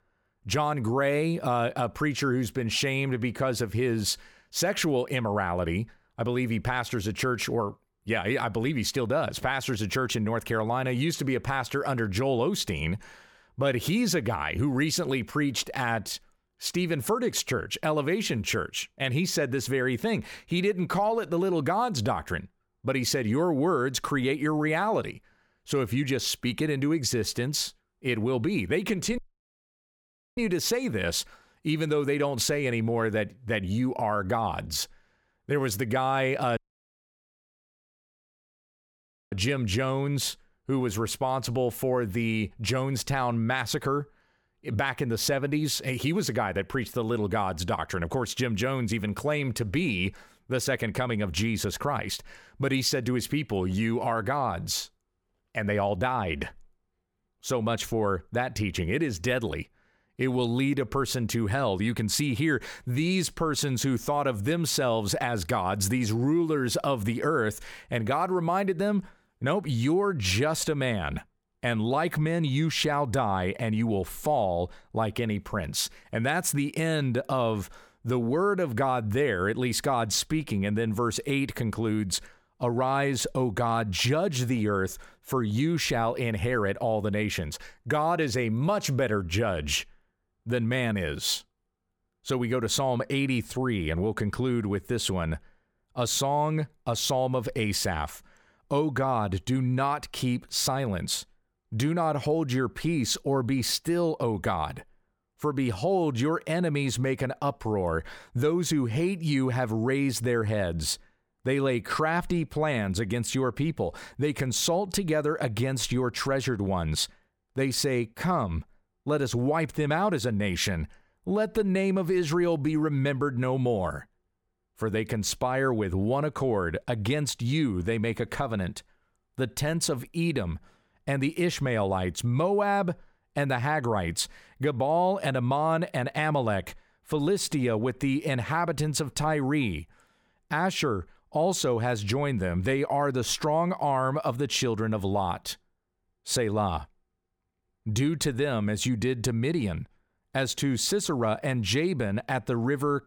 John Gray, uh, a preacher who's been shamed because of his sexual immorality, I believe he pastors a church, or yeah, I believe he still does. Pastors a church in North Carolina, used to be a pastor under Joel Osteen, but he's a guy who recently preached at Stephen Furtick's church, Elevation Church, and he said this very thing. He didn't call it the Little Gods doctrine but he said your words create your reality. so if you just speak it into existence, it will be. they continue to say this, even though they don't say anymore that, that you are gods. there was the guy, uh, jim jones, who was responsible for the jonestown massacre back in the 70s. he was a guy that preached the little gods doctrine. of course, jim jones even claimed to be the second coming of jesus christ. but he said to his people, you are gods. and they all died. So much for that teaching. It is deadly. It will lead a person to hell. You can see here these persons who thought of themselves as gods, these rulers of the earth, and God reminded them, Nope, you're just a man, and like men you shall die, and you will fall like any prince. And that's the end of the word of God there, at least God speaking. And then verse 8 concludes. Arise, O God, judge the earth, for you shall inherit all the nations. God is a much better judge than man is. So we go to Psalm 83, and we'll conclude with this one A song, a psalm of Asaph. O God, do not keep silence. Do not hold your peace or be still, O God. For behold, your enemies make an uproar. Those who hate you have raised their heads. They lay crafty plans against your people. They consult together against your treasured ones. They say, "Come, let us wipe them out as a nation. Let the name of Israel be remembered no more." For they conspire with one accord against you. They make a covenant the tents of Edom and the Ishmaelites, Moab and the Hagrites, Gabal and Ammon and Amalek, Philistia with the inhabitants of Tyre, Asher also has joined them, they are the strong arm of the children of Lot. Selah. Do to them as you did to Midian, as to Sisera and Jabin at the river